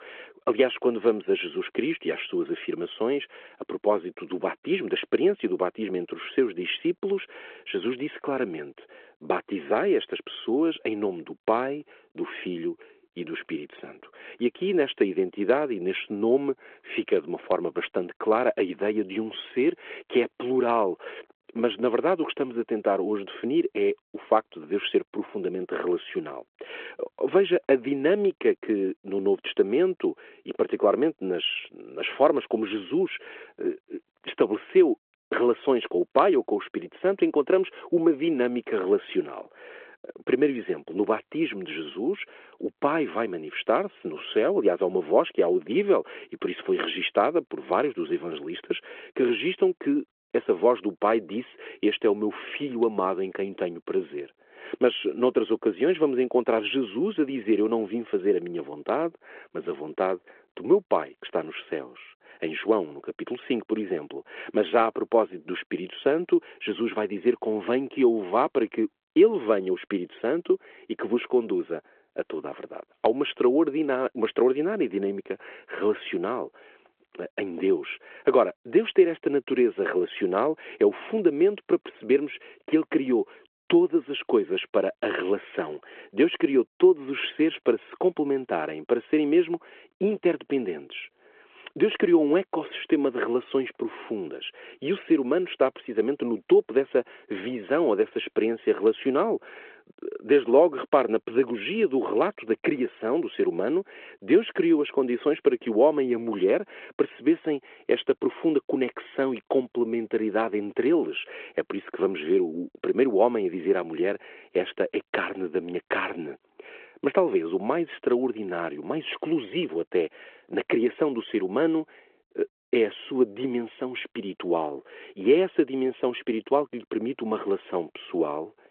Aliás, quando vamos a Jesus Cristo e às suas afirmações a propósito do batismo, da experiência do batismo entre os seus discípulos, Jesus disse claramente: "Batizai estas pessoas em nome do Pai, do Filho e do Espírito Santo". E aqui nesta identidade e neste nome fica de uma forma bastante clara a ideia de um ser que é plural. Mas, na verdade, o que estamos a tentar hoje definir é o facto de Deus ser profundamente relacional. Veja a dinâmica que no Novo Testamento, e particularmente nas, nas formas como Jesus eh, estabeleceu relações com o Pai ou com o Espírito Santo, encontramos uma dinâmica relacional. Primeiro exemplo: no batismo de Jesus, o Pai vai manifestar-se no céu. Aliás, há uma voz que é audível e por isso foi registada por vários dos evangelistas que registram que. Essa voz do Pai disse: Este é o meu filho amado em quem tenho prazer. Mas, noutras ocasiões, vamos encontrar Jesus a dizer: Eu não vim fazer a minha vontade, mas a vontade do meu Pai que está nos céus. Em João, no capítulo 5, por exemplo. Mas, já a propósito do Espírito Santo, Jesus vai dizer: Convém que eu vá para que ele venha, o Espírito Santo, e que vos conduza a toda a verdade. Há uma extraordinária, uma extraordinária dinâmica relacional. Em Deus. Agora, Deus ter esta natureza relacional é o fundamento para percebermos que Ele criou todas as coisas para a relação. Deus criou todos os seres para se complementarem, para serem mesmo interdependentes. Deus criou um ecossistema de relações profundas e o ser humano está precisamente no topo dessa visão ou dessa experiência relacional. Desde logo, repare, na pedagogia do relato da criação do ser humano, Deus criou as condições para que o homem e a mulher percebessem esta profunda conexão e complementaridade entre eles. É por isso que vamos ver o primeiro homem a dizer à mulher: Esta é carne da minha carne. Mas talvez o mais extraordinário, o mais exclusivo até na criação do ser humano, é a sua dimensão espiritual. E é essa dimensão espiritual que lhe permite uma relação pessoal